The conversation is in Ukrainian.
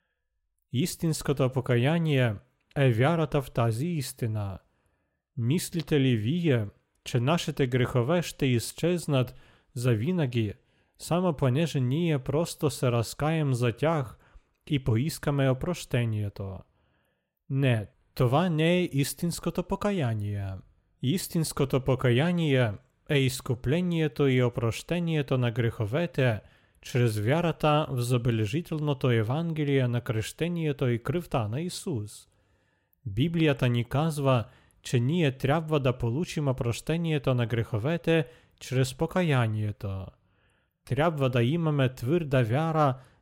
Істинсько покаяння е вяра та в тазі істина. Мисліте ли віє, чи наше те грехове ж те ісчезнат за вінагі, само просто се розкаєм за тяг і поїскаме опроштення то. Не, това не е покаяння. Істинсько покаяння Biblia, Evangelite, that won't be